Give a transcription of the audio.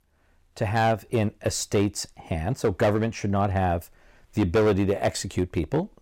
to have in a state's hand. So, government should not have. The ability to execute people,